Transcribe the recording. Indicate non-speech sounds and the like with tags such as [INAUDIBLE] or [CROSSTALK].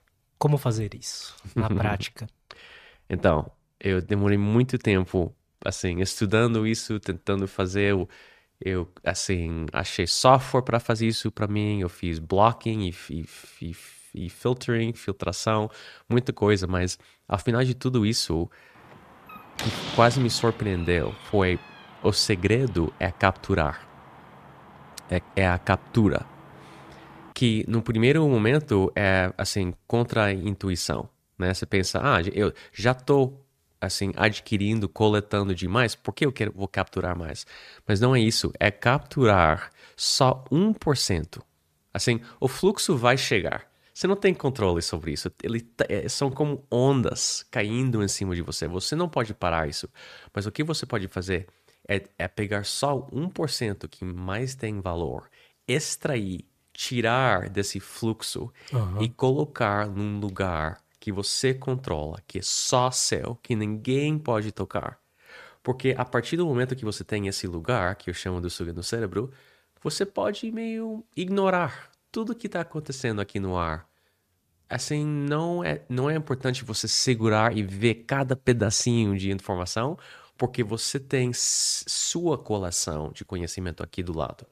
como fazer isso na prática [LAUGHS] então eu demorei muito tempo assim estudando isso tentando fazer o eu assim achei software para fazer isso para mim eu fiz blocking e, e, e, e filtering filtração muita coisa mas afinal de tudo isso que quase me surpreendeu foi o segredo é capturar é, é a captura que no primeiro momento é assim contra a intuição né você pensa ah eu já tô assim adquirindo coletando demais porque eu quero vou capturar mais mas não é isso é capturar só 1%. assim o fluxo vai chegar você não tem controle sobre isso ele são como ondas caindo em cima de você você não pode parar isso mas o que você pode fazer é, é pegar só um por que mais tem valor extrair tirar desse fluxo uhum. e colocar num lugar que você controla, que é só céu que ninguém pode tocar. Porque a partir do momento que você tem esse lugar, que eu chamo do sub do cérebro, você pode meio ignorar tudo que está acontecendo aqui no ar. Assim não é não é importante você segurar e ver cada pedacinho de informação, porque você tem s- sua coleção de conhecimento aqui do lado.